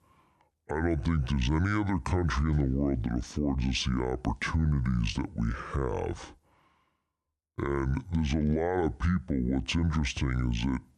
i don't think there's any other country in the world that affords us the opportunities that we have and there's a lot of people what's interesting is that